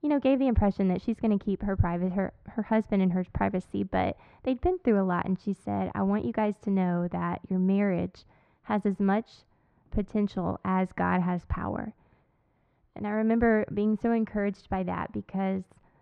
you know, gave the impression that she's going to keep her, private, her, her husband in her privacy. But they'd been through a lot. And she said, I want you guys to know that your marriage has as much potential as God has power and i remember being so encouraged by that because